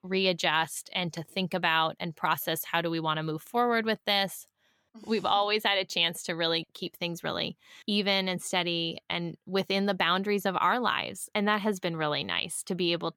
readjust and to think about and process how do we want to move forward with this? we've always had a chance to really keep things really even and steady and within the boundaries of our lives and that has been really nice to be able